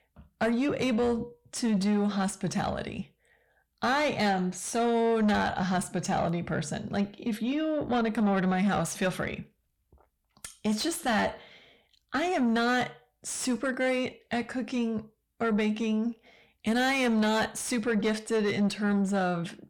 Are you able to do hospitality? I am so not a hospitality person. Like, if you want to come over to my house, feel free. It's just that I am not super great at cooking or baking, and I am not super gifted in terms of